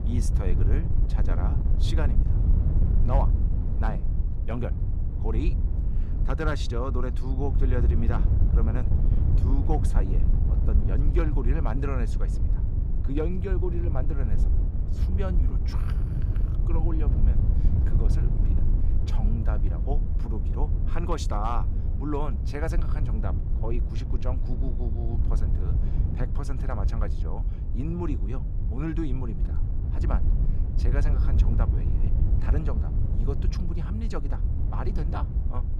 이스터의 글을 찾아라 시간입니다. 너와 나의 연결 고리. 다들 아시죠? 노래 두곡 들려드립니다. 그러면은 두곡 사이에 어떤 연결 고리를 만들어낼 수가 있습니다. 그 연결 고리를 만들어내서 수면위로 촥. 끌어올려 보면 그것을 우리는 정답이라고 부르기로 한 것이다. 물론 제가 생각한 정답 거의 99.9999% 100%나 마찬가지죠. 인물이고요. 오늘도 인물입니다. 하지만 제가 생각한 정답 외에 다른 정답 이것도 충분히 합리적이다. 말이 된다? 어.